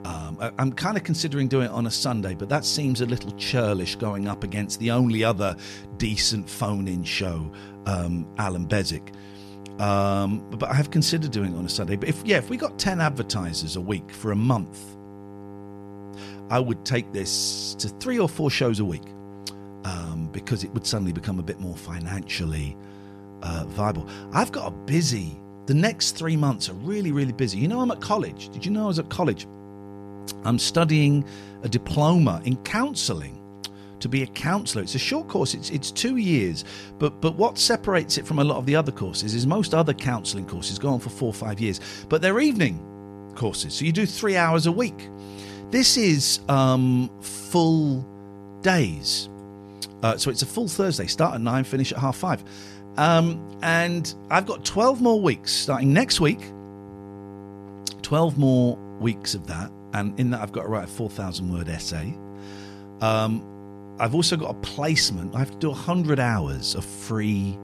Um, I'm kind of considering doing it on a Sunday, but that seems a little churlish going up against the only other decent phone-in show, um, Alan Bezek. Um, but I have considered doing it on a Sunday. But if yeah, if we got ten advertisers a week for a month, I would take this to three or four shows a week um, because it would suddenly become a bit more financially uh, viable. I've got a busy. The next three months are really really busy. You know, I'm at college. Did you know I was at college? I'm studying a diploma in counselling to be a counsellor. It's a short course; it's it's two years. But but what separates it from a lot of the other courses is most other counselling courses go on for four or five years. But they're evening courses, so you do three hours a week. This is um full days, uh, so it's a full Thursday. Start at nine, finish at half five. Um, and I've got twelve more weeks starting next week. Twelve more weeks of that. And in that, I've got to write a 4,000 word essay. Um, I've also got a placement. I have to do 100 hours of free